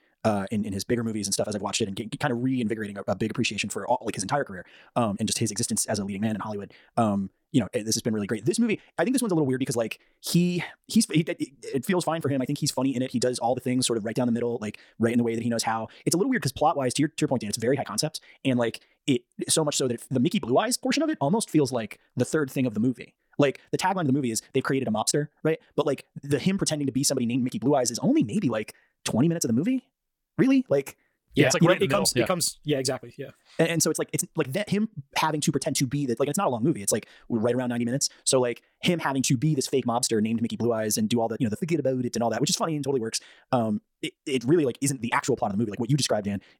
uh in in his bigger movies and stuff as i've watched it and get, get kind of reinvigorating a, a big appreciation for all like his entire career um and just his existence as a leading man in hollywood um you know this has been really great this movie i think this one's a little weird because like he he's he, it, it feels fine for him i think he's funny in it he does all the things sort of right down the middle like Right in the way that he knows how. It's a little weird because plot wise, to your to your point, Dan, it's very high concept, and like it so much so that it the Mickey Blue Eyes portion of it almost feels like the third thing of the movie. Like the tagline of the movie is "They've created a mobster," right? But like the him pretending to be somebody named Mickey Blue Eyes is only maybe like twenty minutes of the movie, really, like. Yeah. yeah, it's like it, right. It, in the it comes. Yeah. It comes. Yeah, exactly. Yeah, and, and so it's like it's like that him having to pretend to be that like, and it's not a long movie. It's like we're right around ninety minutes. So like him having to be this fake mobster named Mickey Blue Eyes and do all the you know the forget about it and all that, which is funny and totally works. Um, It it really like isn't the actual plot of the movie. Like what you described, Dan,